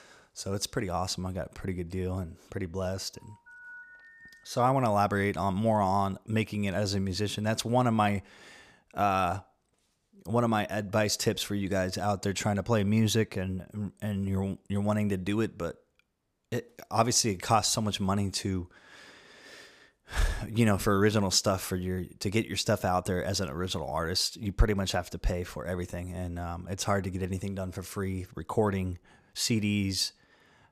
So it's pretty awesome. I got a pretty good deal and pretty blessed. And so I want to elaborate on more on making it as a musician. That's one of my, uh, one of my advice tips for you guys out there trying to play music and and you're you're wanting to do it, but it obviously it costs so much money to you know for original stuff for your to get your stuff out there as an original artist. You pretty much have to pay for everything, and um, it's hard to get anything done for free. Recording CDs, uh,